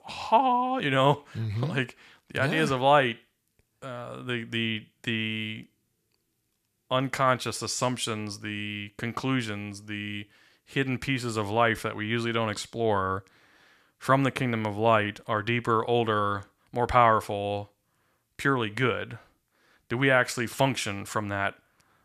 ha, you know, mm-hmm. like the yeah. ideas of light, uh, the, the, the, unconscious assumptions the conclusions the hidden pieces of life that we usually don't explore from the kingdom of light are deeper older more powerful purely good do we actually function from that